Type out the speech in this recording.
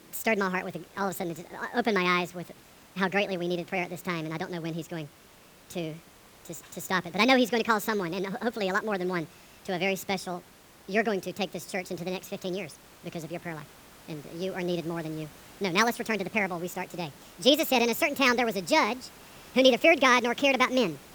stirred my heart with a, all of a sudden. It just opened my eyes with how greatly we needed prayer at this time, and I don't know when He's going to, to to stop it, but I know He's going to call someone, and hopefully a lot more than one, to a very special. You're going to take this church into the next 15 years because of your prayer life. And you are needed more than you know. Now let's return to the parable we start today. Jesus said In a certain town, there was a judge who neither feared God nor cared about men.